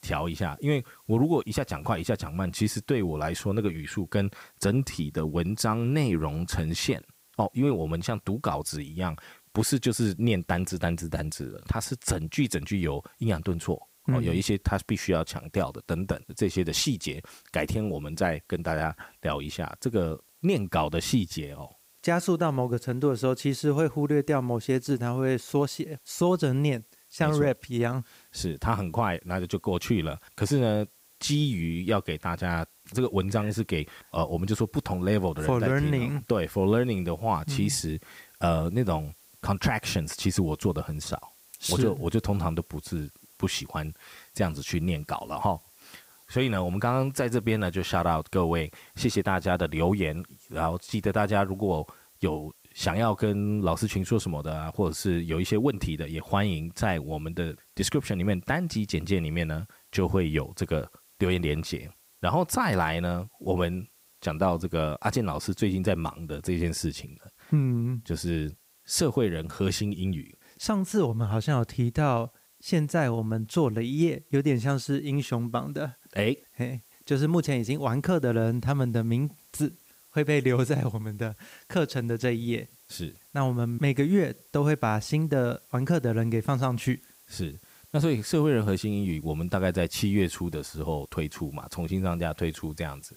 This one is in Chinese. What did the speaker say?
调一下。因为我如果一下讲快，一下讲慢，其实对我来说，那个语速跟整体的文章内容呈现哦，因为我们像读稿子一样，不是就是念单字、单字、单字的，它是整句整句有阴阳顿挫，哦，有一些它必须要强调的等等的这些的细节，改天我们再跟大家聊一下这个念稿的细节哦。加速到某个程度的时候，其实会忽略掉某些字，它会缩写、缩着念，像 rap 一样。是它很快，那就就过去了。可是呢，基于要给大家、okay. 这个文章是给呃，我们就说不同 level 的人来听。For learning，对 For learning 的话，其实、嗯、呃那种 contractions，其实我做的很少，是我就我就通常都不是不喜欢这样子去念稿了哈。所以呢，我们刚刚在这边呢就 shout out 各位，谢谢大家的留言。然后记得大家如果有想要跟老师群说什么的啊，或者是有一些问题的，也欢迎在我们的 description 里面单集简介里面呢就会有这个留言连接。然后再来呢，我们讲到这个阿健老师最近在忙的这件事情了，嗯，就是社会人核心英语。上次我们好像有提到。现在我们做了一页，有点像是英雄榜的，嘿、欸欸，就是目前已经完课的人，他们的名字会被留在我们的课程的这一页。是，那我们每个月都会把新的完课的人给放上去。是，那所以社会人核心英语，我们大概在七月初的时候推出嘛，重新上架推出这样子